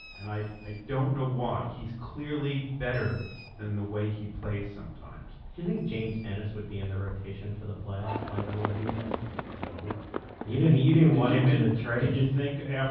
and I'd, I don't know why he's clearly better than the way he plays sometimes. Do you think James Ennis would be in the rotation for the playoffs, playing the role that he has? No, you did didn't. You didn't think, did want you, him did, in the trade. Did you think